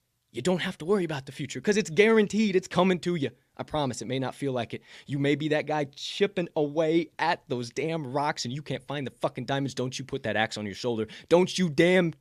you don't have to worry about the future because it's guaranteed it's coming to you. I promise it may not feel like it. You may be that guy chipping away at those damn rocks and you can't find the fucking diamonds. Don't you put that axe on your shoulder. Don't you damn